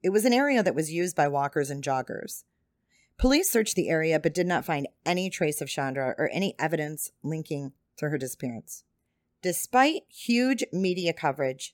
It was an area that was used by walkers and joggers. Police searched the area but did not find any trace of Chandra or any evidence linking to her disappearance. Despite huge media coverage